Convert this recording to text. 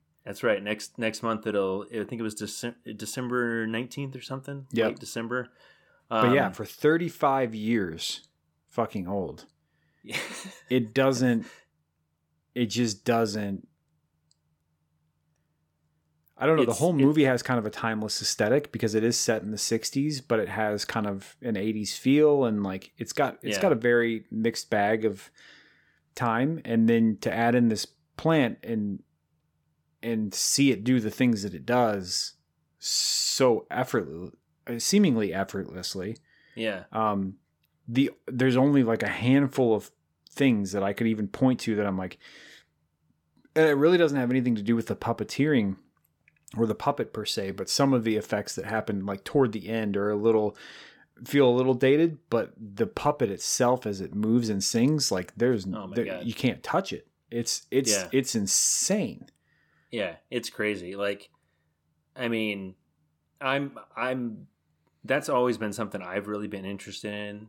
that's right next next month it'll i think it was Dece- december 19th or something yeah december um, but yeah for 35 years fucking old yeah. it doesn't it just doesn't i don't know it's, the whole movie has kind of a timeless aesthetic because it is set in the 60s but it has kind of an 80s feel and like it's got it's yeah. got a very mixed bag of time and then to add in this plant and and see it do the things that it does so effortlessly – seemingly effortlessly yeah um, the there's only like a handful of things that i could even point to that i'm like And it really doesn't have anything to do with the puppeteering or the puppet per se but some of the effects that happen like toward the end are a little feel a little dated but the puppet itself as it moves and sings like there's oh my there, God. you can't touch it it's it's yeah. it's insane yeah, it's crazy. Like I mean, I'm I'm that's always been something I've really been interested in